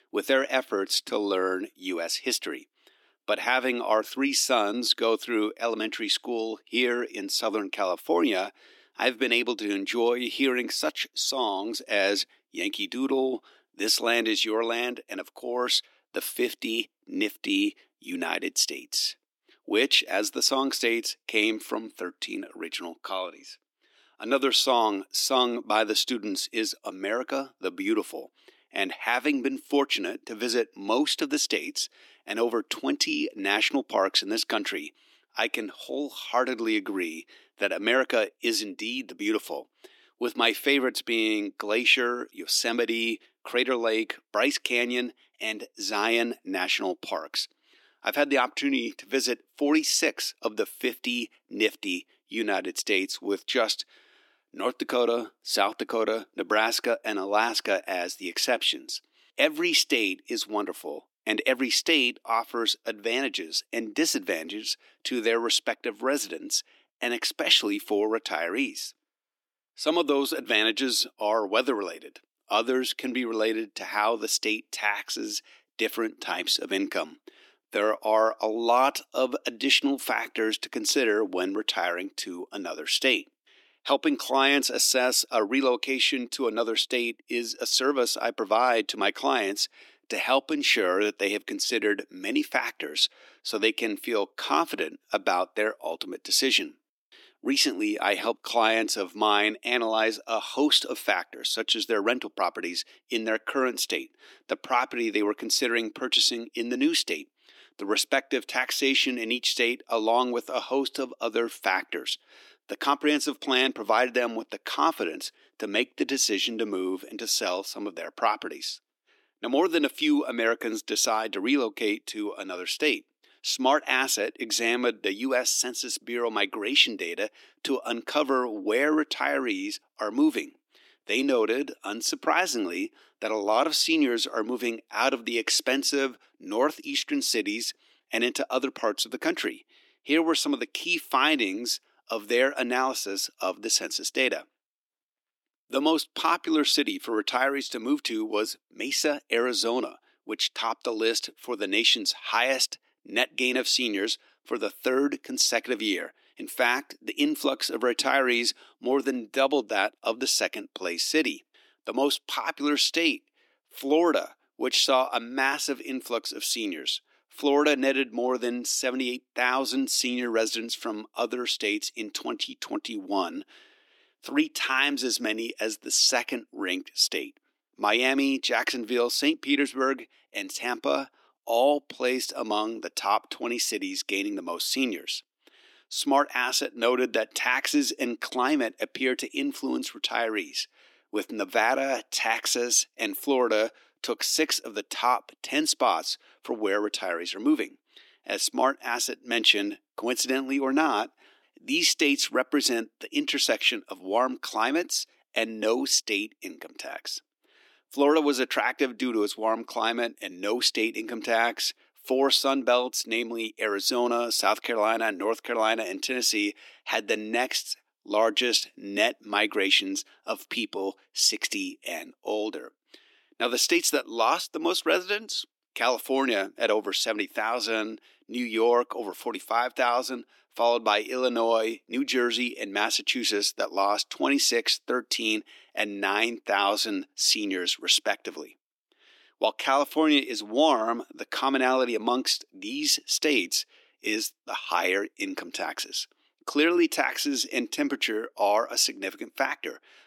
with their efforts to learn U.S. history. But having our three sons go through elementary school here in Southern California, I've been able to enjoy hearing such songs as Yankee Doodle, This Land Is Your Land, and of course, The 50 Nifty United States. Which, as the song states, came from 13 original colonies. Another song sung by the students is America the Beautiful. And having been fortunate to visit most of the states and over 20 national parks in this country, I can wholeheartedly agree that America is indeed the beautiful, with my favorites being Glacier, Yosemite, Crater Lake, Bryce Canyon, and Zion National Parks. I've had the opportunity to visit 46 of the 50 nifty United States with just North Dakota, South Dakota, Nebraska, and Alaska as the exceptions. Every state is wonderful, and every state offers advantages and disadvantages to their respective residents and especially for retirees. Some of those advantages are weather related, others can be related to how the state taxes different types of income. There are a lot of additional factors to consider when retiring to another state. Helping clients assess a relocation to another state is a service I provide to my clients to help ensure that they have considered many factors so they can feel confident about their ultimate decision. Recently, I helped clients of mine analyze a host of factors such as their rental properties in their current state, the property they were considering purchasing in the new state, the respective taxation in each state, along with a host of other factors. The comprehensive plan provided them with the confidence to make the decision to move and to sell some of their properties. Now, more than a few Americans decide to relocate to another state. Smart Asset examined the U.S. Census Bureau migration data to uncover where retirees are moving. They noted, unsurprisingly, that a lot of seniors are moving out of the expensive northeastern cities and into other parts of the country. Here were some of the key findings of their analysis of the census data. The most popular city for retirees to move to was Mesa, Arizona, which topped the list for the nation's highest net gain of seniors for the third consecutive year. In fact, the influx of retirees more than doubled that of the second place city. The most popular state, Florida, which saw a massive influx of seniors. Florida netted more than 78,000 senior residents from other states in 2021, three times as many as the second ranked state. Miami, Jacksonville, St. Petersburg, and Tampa all placed among the top 20 cities gaining the most seniors. Smart Asset noted that taxes and climate appear to influence retirees. With Nevada, Texas, and Florida took 6 of the top 10 spots for where retirees are moving. As Smart Asset mentioned, coincidentally or not, these states represent the intersection of warm climates and no state income tax. Florida was attractive due to its warm climate and no state income tax. Four sun belts, namely Arizona, South Carolina, North Carolina, and Tennessee, had the next largest net migrations of people 60 and older. Now, the states that lost the most residents California at over 70,000, New York over 45,000, followed by Illinois, New Jersey, and Massachusetts that lost 26, 13, and 9,000 seniors, respectively. While California is warm, the commonality amongst these states is the higher income taxes. Clearly, taxes and temperature are a significant factor,